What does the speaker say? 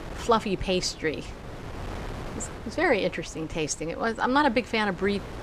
fluffy pastry. It's very interesting tasting. It was. I'm not a big fan of brie